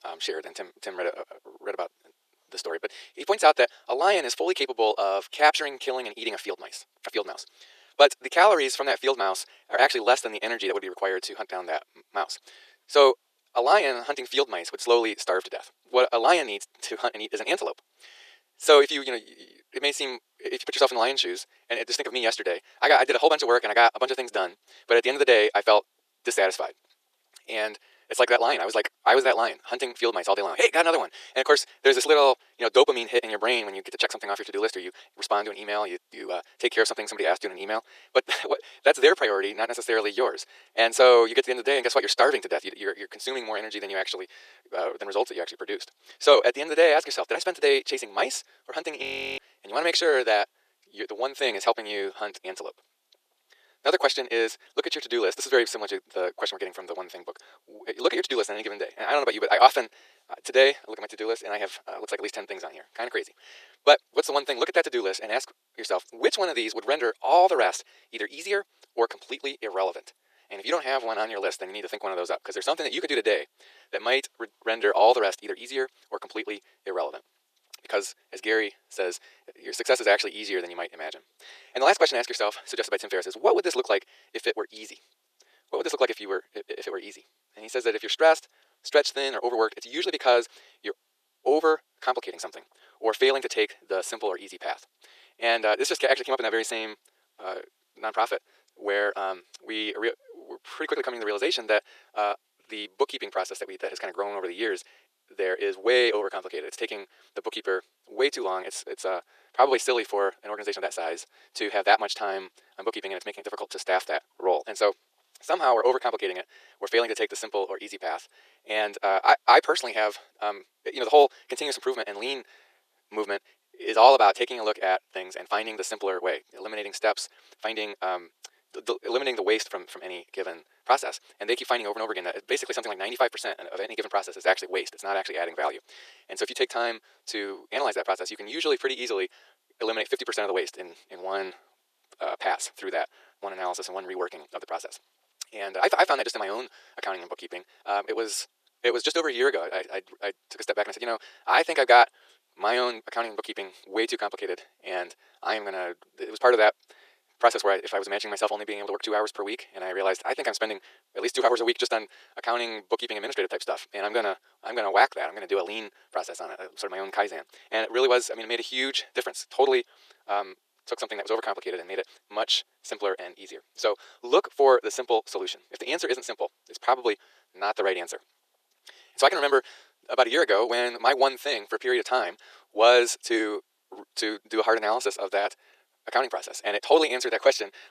um, shared, and Tim Tim read a, a read about the story but he points out that a lion is fully capable of capturing, killing and eating a field mouse a field mouse but the calories from that field mouse are actually less than the energy that would be required to hunt down that mouse so a lion hunting field mice would slowly starve to death what a lion needs to hunt and eat is an antelope so if you you know it may seem if you put yourself in the lion's shoes and it, just think of me yesterday I got I did a whole bunch of work and I got a bunch of things done but at the end of the day I felt dissatisfied and it's like that lion I was like I was that lion hunting field mice all day long hey got another one and of course there's this little you know dopamine hit in your brain when you get to check something off your to-do list or you respond to an email you you uh, take care of something somebody asked you in an email but what, that's their priority not necessarily yours and so you get to the end of the day and guess what you're starving to death you, you're, you're consuming more energy than you actually uh, than results that you actually produced so at the end of the day ask yourself did i spend the day chasing mice or hunting antelope and you want to make sure that you, the one thing is helping you hunt antelope Another question is, look at your to-do list. This is very similar to the question we're getting from the one thing book. Look at your to-do list on any given day. And I don't know about you, but I often uh, today I look at my to-do list and I have uh, looks like at least 10 things on here. kind of crazy. But what's the one thing? Look at that to-do list and ask yourself which one of these would render all the rest either easier or completely irrelevant? And if you don't have one on your list, then you need to think one of those up because there's something that you could do today that might re- render all the rest either easier or completely irrelevant. Because, as Gary says, your success is actually easier than you might imagine. And the last question to ask yourself, suggested by Tim Ferriss, is what would this look like if it were easy? What would this look like if, you were, if it were easy? And he says that if you're stressed, stretched thin, or overworked, it's usually because you're overcomplicating something or failing to take the simple or easy path. And uh, this just actually came up in that very same uh, nonprofit, where um, we re- were pretty quickly coming to the realization that uh, the bookkeeping process that we that has kind of grown over the years. There is way overcomplicated. It's taking the bookkeeper way too long. It's it's uh, probably silly for an organization of that size to have that much time on bookkeeping, and it's making it difficult to staff that role. And so somehow we're overcomplicating it. We're failing to take the simple or easy path. And uh, I I personally have um, you know the whole continuous improvement and lean. Movement is all about taking a look at things and finding the simpler way, eliminating steps, finding, um, d- d- eliminating the waste from, from any given process. And they keep finding over and over again that it's basically something like 95% of any given process is actually waste, it's not actually adding value. And so, if you take time to analyze that process, you can usually pretty easily. Eliminate fifty percent of the waste in in one uh, pass through that one analysis and one reworking of the process, and uh, I f- I found that just in my own accounting and bookkeeping, um, it was it was just over a year ago I, I I I took a step back and I said you know I think I've got my own accounting and bookkeeping way too complicated, and I am gonna it was part of that. Process where I, if I was imagining myself only being able to work two hours per week, and I realized I think I'm spending at least two hours a week just on accounting, bookkeeping, administrative type stuff, and I'm gonna, I'm gonna whack that. I'm gonna do a lean process on it, sort of my own kaizen. And it really was, I mean, it made a huge difference. Totally um, took something that was overcomplicated and made it much simpler and easier. So. Look for the simple solution. If the answer isn't simple, it's probably not the right answer. And so I can remember about a year ago when my one thing for a period of time was to to do a hard analysis of that accounting process and it totally answered that question,